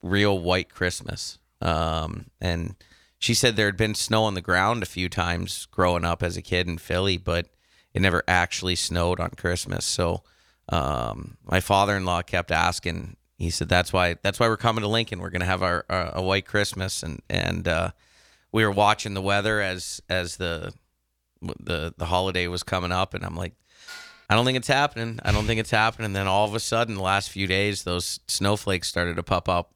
real white Christmas. Um, and, she said there had been snow on the ground a few times growing up as a kid in Philly but it never actually snowed on Christmas so um, my father-in-law kept asking he said that's why that's why we're coming to Lincoln we're going to have our, our a white christmas and and uh we were watching the weather as as the the the holiday was coming up and I'm like I don't think it's happening I don't think it's happening and then all of a sudden the last few days those snowflakes started to pop up